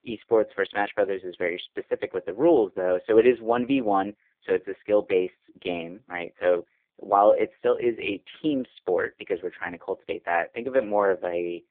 Esports for Smash Brothers is very specific with the rules, though. So it is 1v1. So it's a skill based game, right? So while it still is a team sport because we're trying to cultivate that, think of it more of a